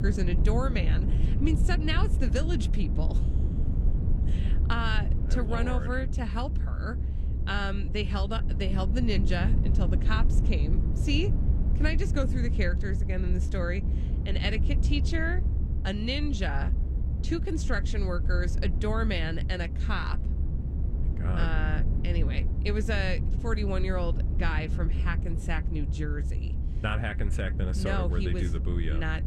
and a doorman i mean now it's the village people uh, oh, to Lord. run over to help her um, they held they held the ninja until the cops came. See, can I just go through the characters again in the story? An etiquette teacher, a ninja, two construction workers, a doorman, and a cop. My God! Uh, anyway, it was a forty one year old guy from Hackensack, New Jersey. Not Hackensack, Minnesota, no, where they was do the booyah. Not